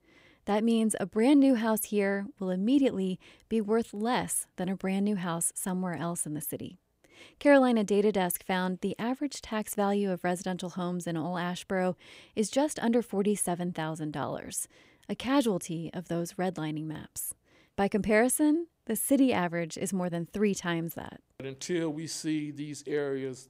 That means a brand new house here will immediately be worth less than a brand new house somewhere else in the city. Carolina Data Desk found the average tax value of residential homes in Old Ashboro is just under forty-seven thousand dollars. A casualty of those redlining maps. By comparison. The city average is more than three times that. But until we see these areas